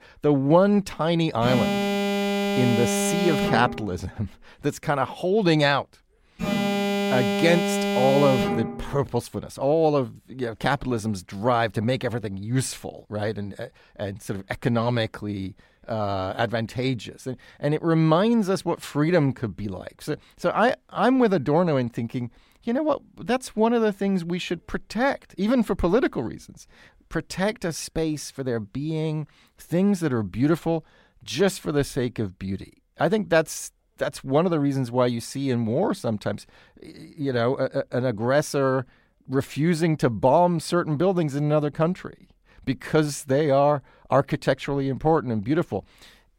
the one tiny island in the sea of capitalism that's kind of holding out against all of the purposefulness, all of you know, capitalism's drive to make everything useful, right, and and sort of economically uh, advantageous." And and it reminds us what freedom could be like. So so I, I'm with Adorno in thinking. You know what that's one of the things we should protect even for political reasons protect a space for their being things that are beautiful just for the sake of beauty I think that's that's one of the reasons why you see in war sometimes you know a, a, an aggressor refusing to bomb certain buildings in another country because they are architecturally important and beautiful